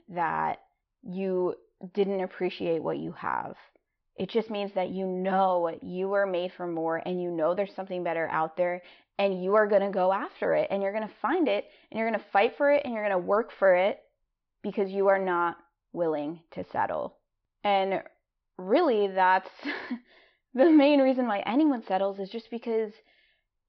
that you didn't appreciate what you have it just means that you know you were made for more and you know there's something better out there and you are going to go after it and you're going to find it and you're going to fight for it and you're going to work for it because you are not willing to settle and Really, that's the main reason why anyone settles is just because